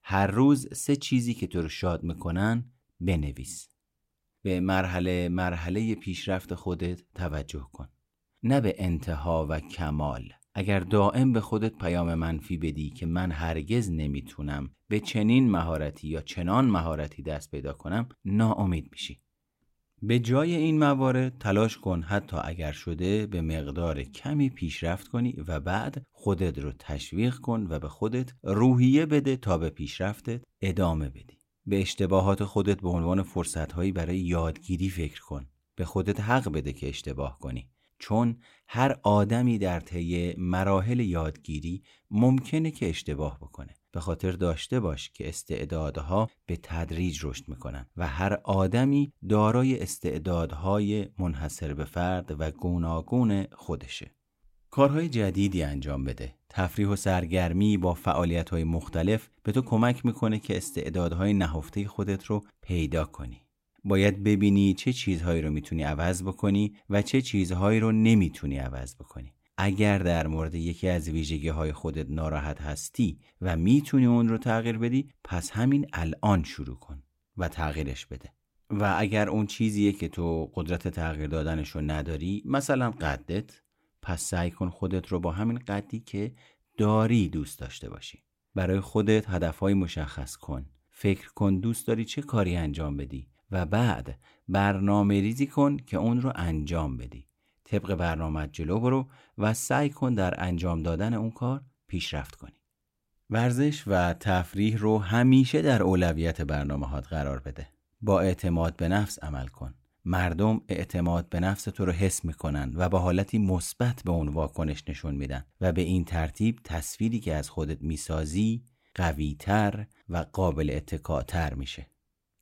هر روز سه چیزی که تو رو شاد میکنن بنویس به مرحله مرحله پیشرفت خودت توجه کن نه به انتها و کمال اگر دائم به خودت پیام منفی بدی که من هرگز نمیتونم به چنین مهارتی یا چنان مهارتی دست پیدا کنم ناامید میشی به جای این موارد تلاش کن حتی اگر شده به مقدار کمی پیشرفت کنی و بعد خودت رو تشویق کن و به خودت روحیه بده تا به پیشرفتت ادامه بدی به اشتباهات خودت به عنوان فرصتهایی برای یادگیری فکر کن به خودت حق بده که اشتباه کنی چون هر آدمی در طی مراحل یادگیری ممکنه که اشتباه بکنه به خاطر داشته باش که استعدادها به تدریج رشد میکنن و هر آدمی دارای استعدادهای منحصر به فرد و گوناگون خودشه کارهای جدیدی انجام بده تفریح و سرگرمی با فعالیت های مختلف به تو کمک میکنه که استعدادهای نهفته خودت رو پیدا کنی باید ببینی چه چیزهایی رو میتونی عوض بکنی و چه چیزهایی رو نمیتونی عوض بکنی. اگر در مورد یکی از ویژگی های خودت ناراحت هستی و میتونی اون رو تغییر بدی پس همین الان شروع کن و تغییرش بده. و اگر اون چیزیه که تو قدرت تغییر دادنش رو نداری مثلا قدت پس سعی کن خودت رو با همین قدی که داری دوست داشته باشی. برای خودت هدفهایی مشخص کن. فکر کن دوست داری چه کاری انجام بدی و بعد برنامه ریزی کن که اون رو انجام بدی. طبق برنامه جلو برو و سعی کن در انجام دادن اون کار پیشرفت کنی. ورزش و تفریح رو همیشه در اولویت برنامه هات قرار بده. با اعتماد به نفس عمل کن. مردم اعتماد به نفس تو رو حس میکنن و با حالتی مثبت به اون واکنش نشون میدن و به این ترتیب تصویری که از خودت میسازی قویتر و قابل اتکاتر میشه.